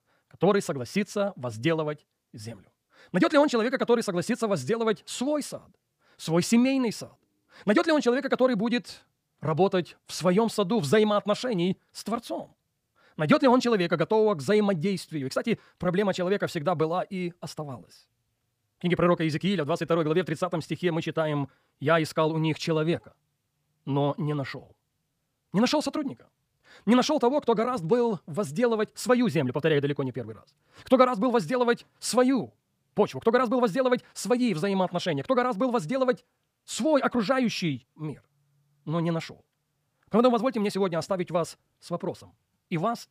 который согласится возделывать землю. Найдет ли Он человека, который согласится возделывать свой сад, свой семейный сад. Найдет ли Он человека, который будет работать в своем саду взаимоотношений с Творцом? Найдет ли он человека, готового к взаимодействию? И, кстати, проблема человека всегда была и оставалась. В книге пророка Иезекииля в 22 главе, в 30 стихе мы читаем, «Я искал у них человека, но не нашел». Не нашел сотрудника. Не нашел того, кто гораздо был возделывать свою землю, повторяю, далеко не первый раз. Кто гораздо был возделывать свою почву, кто гораздо был возделывать свои взаимоотношения, кто гораздо был возделывать свой окружающий мир, но не нашел. Поэтому позвольте мне сегодня оставить вас с вопросом. И вас,